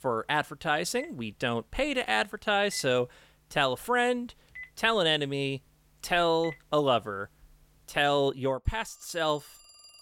for advertising. We don't pay to advertise, so tell a friend, tell an enemy, tell a lover, tell your past self,